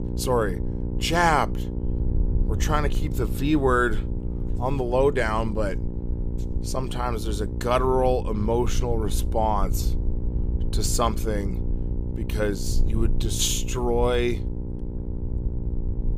Sorry, jabbed. We're trying to keep the V word on the lowdown, but sometimes there's a guttural emotional response to something because you would destroy.